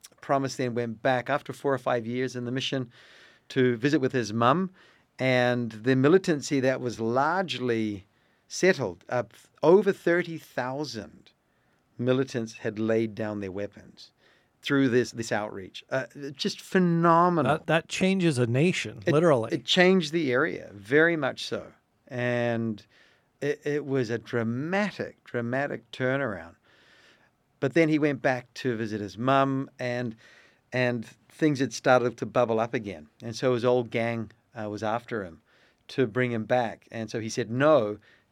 promise then went back after four or five years in the mission to visit with his mum. And the militancy that was largely settled. Uh, over thirty thousand militants had laid down their weapons through this this outreach. Uh, just phenomenal. That, that changes a nation, literally. It, it changed the area very much so, and it, it was a dramatic, dramatic turnaround. But then he went back to visit his mum, and and things had started to bubble up again, and so his old gang. Uh, was after him to bring him back. And so he said no.